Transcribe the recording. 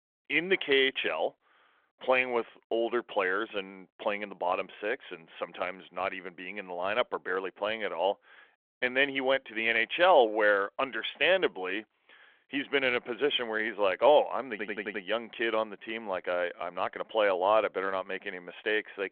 in the KHL playing with older players and playing in the bottom six, and sometimes not even being in the lineup or barely playing at all. And then he went to the NHL, where understandably. He's been in a position where he's like, oh, I'm the young kid on the team. Like, I, I'm not going to play a lot. I better not make any mistakes.